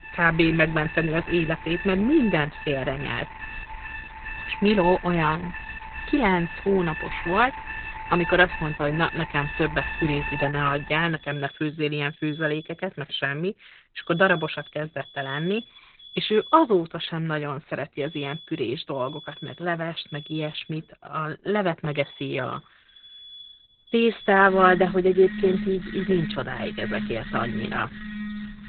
kb. megmenteni az életét, mert mindent félrenyelt. Most Miló olyan kilenc hónapos volt, amikor azt mondta, hogy na, nekem többet pürét ide ne adjál, nekem ne főzzél ilyen főzelékeket, meg semmi, és akkor darabosat kezdett el és ő azóta sem nagyon szereti az ilyen pürés dolgokat, meg levest, meg ilyesmit, a levet megeszi a tésztával, de hogy egyébként így, így nincs odáig ezekért annyira.